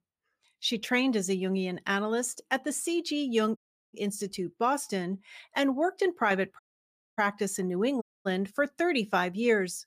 She trained as a Jungian analyst at the C.G. Jung Institute Boston and worked in private practice in New England for 35 years.